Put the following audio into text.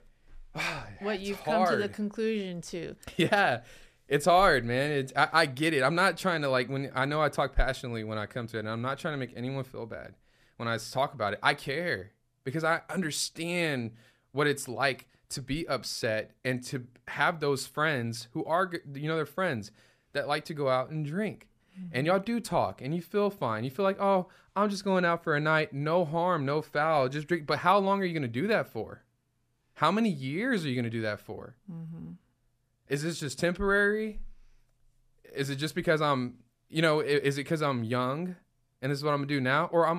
that's what you've hard. come to the conclusion to? Yeah, it's hard, man. It's. I, I get it. I'm not trying to like when I know I talk passionately when I come to it. and I'm not trying to make anyone feel bad when I talk about it. I care because I understand what it's like to be upset and to have those friends who are you know they're friends. That like to go out and drink. And y'all do talk and you feel fine. You feel like, oh, I'm just going out for a night, no harm, no foul, just drink. But how long are you gonna do that for? How many years are you gonna do that for? Mm-hmm. Is this just temporary? Is it just because I'm, you know, is it because I'm young and this is what I'm gonna do now? Or